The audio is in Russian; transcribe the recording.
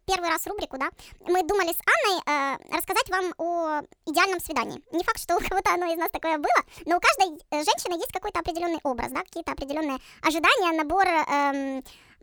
первый раз рубрику, да. Мы думали с Анной э, рассказать вам о идеальном свидании. Не факт, что у кого-то оно из нас такое было, но у каждой женщины есть какой-то определенный образ, да, какие-то определенные ожидания, набор... Эм